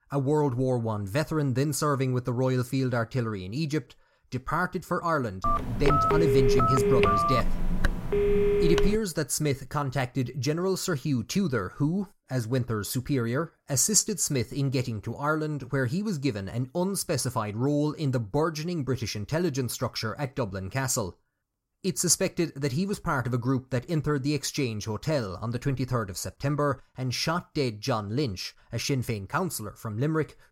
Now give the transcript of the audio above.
a World War I veteran then serving with the Royal Field Artillery in Egypt, departed for Ireland bent on avenging his brother's death. It appears that Smith contacted General Sir Hugh Tuther who, as Winther's superior, assisted Smith in getting to Ireland where he was given an unspecified role in the burgeoning British intelligence structure at Dublin Castle. It's suspected that he was part of a group that entered the Exchange Hotel on the 23rd of September and shot dead John Lynch, a Sinn Féin councillor from Limerick